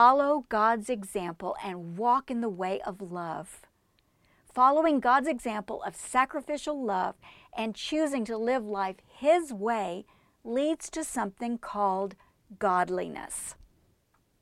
God's example and walk in the way of love. Following God's example of sacrificial love and choosing to live life His way leads to something called godliness.